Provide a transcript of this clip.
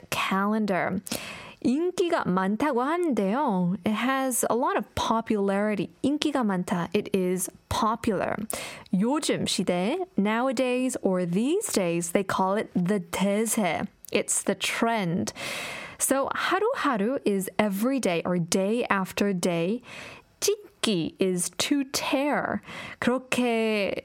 calendar. Inki 많다고 manta it has a lot of popularity. Inkiga manta, it is popular. Yojim Shide nowadays or these days, they call it the te It's the trend. So, 하루하루 is every day or day after day. Chiki is to tear. 그렇게